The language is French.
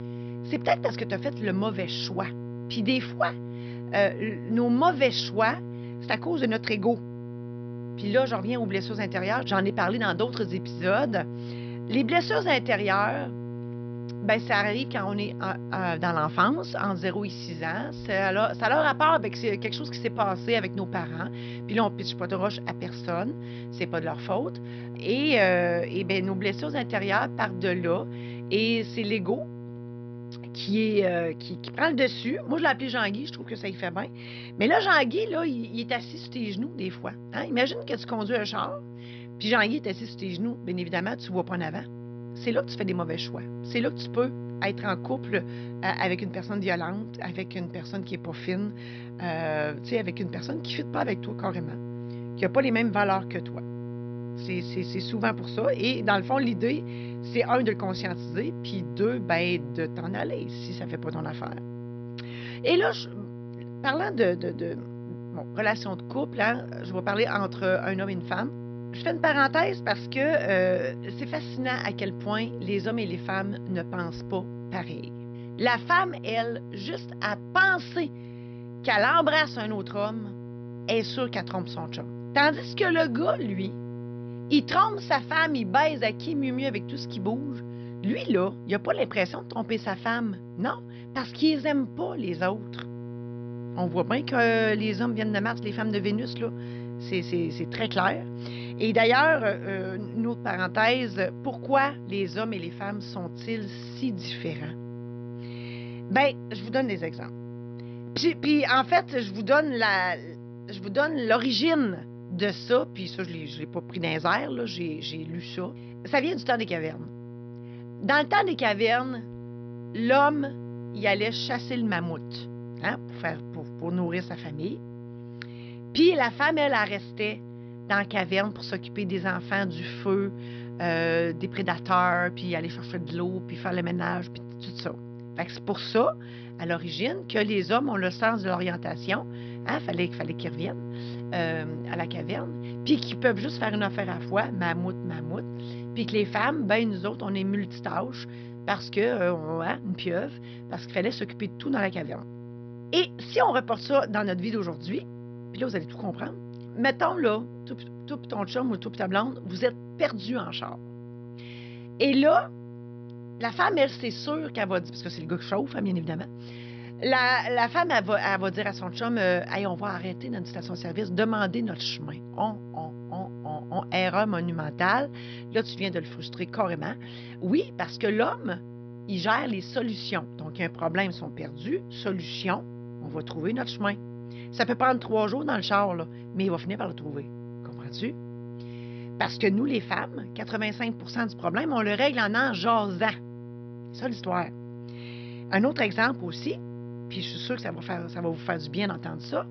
c'est peut-être parce que tu as fait le mauvais choix. Puis des fois, euh, nos mauvais choix, c'est à cause de notre ego. Puis là, je reviens aux blessures intérieures. J'en ai parlé dans d'autres épisodes. Les blessures intérieures, ben ça arrive quand on est euh, dans l'enfance, en zéro et six ans. Ça, là, ça a leur rapport avec quelque chose qui s'est passé avec nos parents. Puis là, on ne pitche pas de roche à personne. Ce n'est pas de leur faute. Et, euh, et bien, nos blessures intérieures partent de là. Et c'est l'ego. Qui, est, euh, qui, qui prend le dessus. Moi, je l'appelle Jean-Guy, je trouve que ça y fait bien. Mais là, Jean-Guy, là, il, il est assis sur tes genoux des fois. Hein? Imagine que tu conduis un char, puis Jean-Guy est assis sur tes genoux. Bien évidemment, tu ne vois pas en avant. C'est là que tu fais des mauvais choix. C'est là que tu peux être en couple euh, avec une personne violente, avec une personne qui n'est pas fine, euh, avec une personne qui ne pas avec toi carrément, qui n'a pas les mêmes valeurs que toi. C'est, c'est, c'est souvent pour ça. Et dans le fond, l'idée, c'est un, de le conscientiser, puis deux, bien, de t'en aller si ça ne fait pas ton affaire. Et là, je, parlant de, de, de, de bon, relations de couple, hein, je vais parler entre un homme et une femme. Je fais une parenthèse parce que euh, c'est fascinant à quel point les hommes et les femmes ne pensent pas pareil. La femme, elle, juste à penser qu'elle embrasse un autre homme, est sûre qu'elle trompe son chum. Tandis que le gars, lui... Il trompe sa femme, il baise à qui mieux mieux avec tout ce qui bouge. Lui, là, il n'a pas l'impression de tromper sa femme. Non, parce qu'ils aiment pas les autres. On voit bien que les hommes viennent de Mars, les femmes de Vénus, là. C'est, c'est, c'est très clair. Et d'ailleurs, euh, une autre parenthèse, pourquoi les hommes et les femmes sont-ils si différents? Ben, je vous donne des exemples. Puis, puis en fait, je vous donne, la, je vous donne l'origine. De ça, puis ça, je ne l'ai, je l'ai pas pris dans les airs, là. J'ai, j'ai lu ça. Ça vient du temps des cavernes. Dans le temps des cavernes, l'homme, il allait chasser le mammouth hein, pour, faire, pour, pour nourrir sa famille. Puis la femme, elle, elle restait dans la caverne pour s'occuper des enfants, du feu, euh, des prédateurs, puis aller chercher de l'eau, puis faire le ménage, puis tout ça. Fait que c'est pour ça, à l'origine, que les hommes ont le sens de l'orientation. Il hein, fallait, fallait qu'ils reviennent euh, à la caverne, puis qu'ils peuvent juste faire une affaire à fois, mammouth, mammouth. Puis que les femmes, ben nous autres, on est multitâches parce qu'on euh, hein, a une pieuvre, parce qu'il fallait s'occuper de tout dans la caverne. Et si on reporte ça dans notre vie d'aujourd'hui, puis là, vous allez tout comprendre, mettons là, tout ton chum ou tout ta blonde, vous êtes perdu en char. Et là, la femme, elle, c'est sûre qu'elle va dire, parce que c'est le gars qui chauffe, bien évidemment. La, la femme, elle va, elle va dire à son chum allez hey, on va arrêter notre station-service, de demander notre chemin. On, on, on, on, on, erreur monumentale. Là, tu viens de le frustrer carrément. Oui, parce que l'homme, il gère les solutions. Donc, il y a un problème, ils sont perdus. Solution, on va trouver notre chemin. Ça peut prendre trois jours dans le char, là, mais il va finir par le trouver. Comprends-tu? Parce que nous, les femmes, 85 du problème, on le règle en, en jasant. C'est ça, l'histoire. Un autre exemple aussi, puis je suis sûre que ça va, faire, ça va vous faire du bien d'entendre ça.